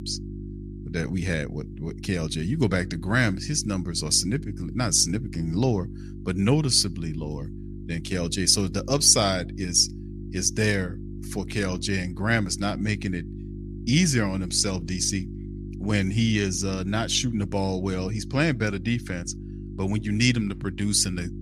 that we had with, with KLJ. You go back to Graham; his numbers are significantly not significantly lower, but noticeably lower than KLJ. So the upside is is there for KLJ, and Graham is not making it easier on himself. DC, when he is uh, not shooting the ball well, he's playing better defense. But when you need him to produce in the,